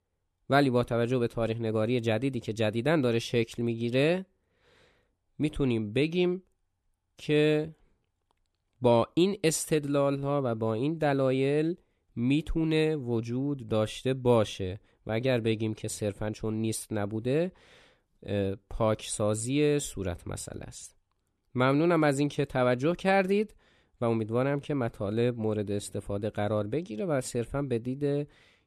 ولی با توجه به تاریخ نگاری جدیدی که جدیدن داره شکل میگیره میتونیم بگیم که با این استدلال ها و با این دلایل میتونه وجود داشته باشه و اگر بگیم که صرفا چون نیست نبوده پاکسازی صورت مسئله است ممنونم از اینکه توجه کردید و امیدوارم که مطالب مورد استفاده قرار بگیره و صرفا به دید